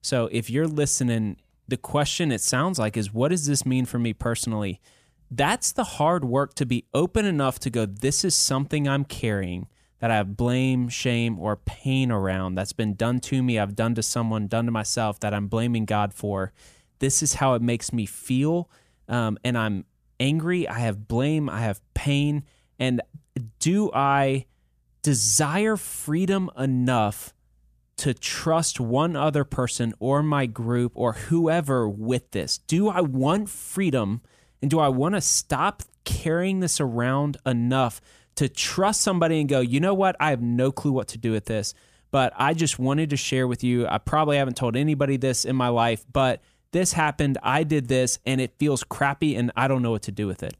So if you're listening, the question it sounds like is what does this mean for me personally? That's the hard work to be open enough to go. This is something I'm carrying that i have blame shame or pain around that's been done to me i've done to someone done to myself that i'm blaming god for this is how it makes me feel um, and i'm angry i have blame i have pain and do i desire freedom enough to trust one other person or my group or whoever with this do i want freedom and do i want to stop carrying this around enough to trust somebody and go you know what i have no clue what to do with this but i just wanted to share with you i probably haven't told anybody this in my life but this happened i did this and it feels crappy and i don't know what to do with it